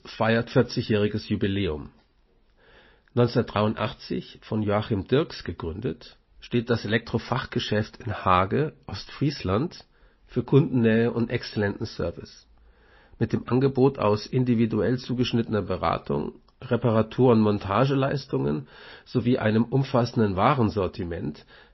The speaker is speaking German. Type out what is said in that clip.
feiert 40-jähriges Jubiläum. 1983 von Joachim Dirks gegründet, steht das Elektrofachgeschäft in Hage, Ostfriesland, für Kundennähe und exzellenten Service. Mit dem Angebot aus individuell zugeschnittener Beratung, Reparatur- und Montageleistungen sowie einem umfassenden Warensortiment